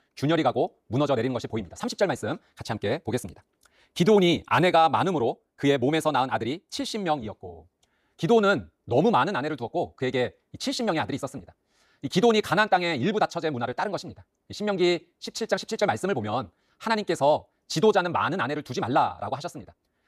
균열이 가고 무너져 내리는 것이 보입니다. 30절 말씀 같이 함께 보겠습니다. 기도온이 아내가 많음으로 그의 몸에서 낳은 아들이 70명이었고, 기도는 너무 많은 아내를 두었고, 그에게 70명의 아들이 있었습니다. 기도이 가난 땅의 일부 다처제 문화를 따른 것입니다. 신명기 17장 17절 말씀을 보면, 하나님께서 지도자는 많은 아내를 두지 말라라고 하셨습니다.